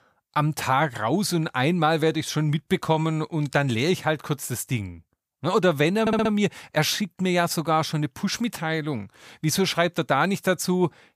am Tag raus und einmal werde ich schon mitbekommen und dann leere ich halt kurz das Ding. Oder wenn er mir, er schickt mir ja sogar schon eine Push-Mitteilung. Wieso schreibt er da nicht dazu,